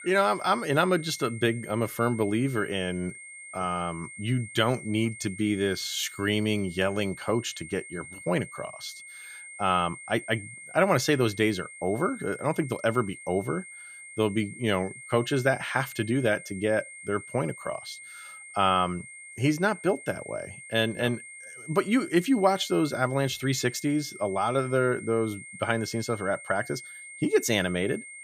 I'm, I'm and I'm a, just a big, I'm a firm believer in um, you don't need to be this screaming, yelling coach to get your point across. Um, I, I, I don't want to say those days are over. I don't think they'll ever be over. There'll be, you know, coaches that have to do that to get their point across. Um, he's not built that way. And, and, but you if you watch those Avalanche 360s, a lot of their those behind the scenes stuff are at practice. He gets animated.